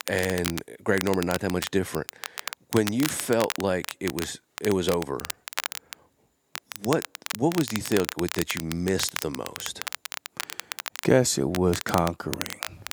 and greg norman not that much different when you felt like it was it was over what what was do you think that you missed the most guess it was conquering